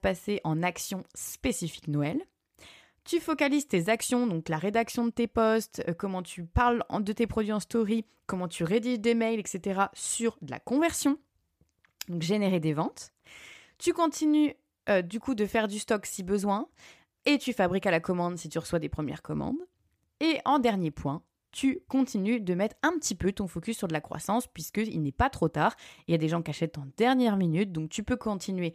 passer en action spécifique Noël. Tu focalises tes actions, donc la rédaction de tes posts, comment tu parles de tes produits en story, comment tu rédiges des mails, etc., sur de la conversion, donc générer des ventes. Tu continues euh, du coup de faire du stock si besoin et tu fabriques à la commande si tu reçois des premières commandes. Et en dernier point, tu continues de mettre un petit peu ton focus sur de la croissance puisque il n'est pas trop tard. Il y a des gens qui achètent en dernière minute, donc tu peux continuer